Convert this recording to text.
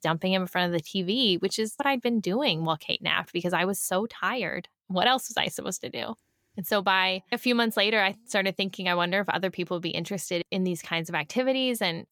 dumping him in front of the TV, which is what I'd been doing while Kate napped because I was so tired. What else was I supposed to do? And so by a few months later I started thinking I wonder if other people would be interested in these kinds of activities and